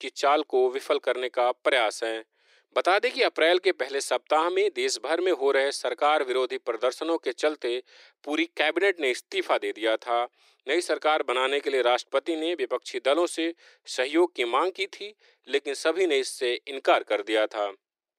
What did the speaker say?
की चाल को विफल करने का प्रयास है बता दें कि अप्रैल के पहले सप्ताह में देश भर में हो रहे सरकार विरोधी प्रदर्शनों के चलते पूरी कैबिनेट ने इस्तीफ़ा दे दिया था नई सरकार बनाने के लिए राष्ट्रपति ने विपक्षी दलों से सहयोग की मांग की थी लेकिन सभी ने इससे इनकार कर दिया था